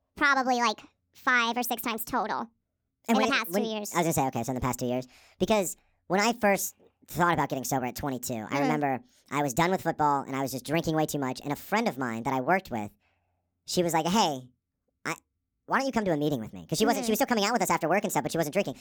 probably like five or six times total and in the past did, two when, years. I was going to say, okay, so in the past two years because when i first thought about getting sober at 22 mm-hmm. i remember i was done with football and i was just drinking way too much and a friend of mine that i worked with she was like hey i why don't you come to a meeting with me cuz she wasn't mm-hmm. she was still coming out with us after work and stuff but she wasn't drinking